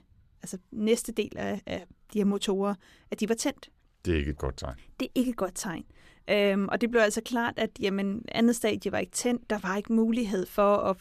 altså næste del af de her motorer, at de var tændt. Det er ikke et godt tegn. Det er ikke et godt tegn. Øhm, og det blev altså klart, at jamen, andet stadie var ikke tændt, der var ikke mulighed for at